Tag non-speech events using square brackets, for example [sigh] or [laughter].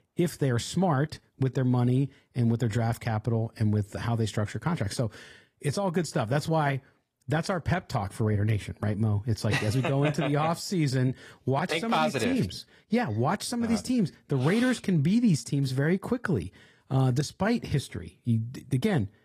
if they are smart with their money and with their draft capital and with how they structure contracts. So, it's all good stuff. That's why that's our pep talk for Raider Nation, right, Mo? It's like as we go [laughs] into the off season, watch Think some positive. of these teams. Yeah, watch some uh, of these teams. The Raiders can be these teams very quickly, uh, despite history. You, again,